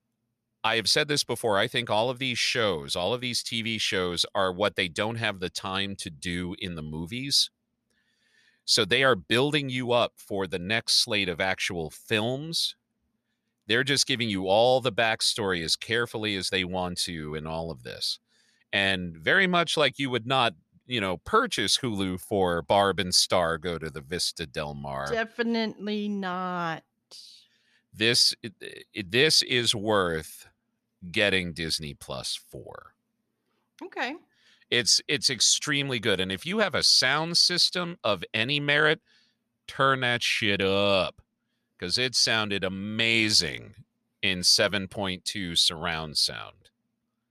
I have said this before. I think all of these shows, all of these TV shows are what they don't have the time to do in the movies. So they are building you up for the next slate of actual films. They're just giving you all the backstory as carefully as they want to in all of this. And very much like you would not, you know, purchase Hulu for Barb and Star go to the Vista del Mar. Definitely not this this is worth getting disney plus 4 okay it's it's extremely good and if you have a sound system of any merit turn that shit up cuz it sounded amazing in 7.2 surround sound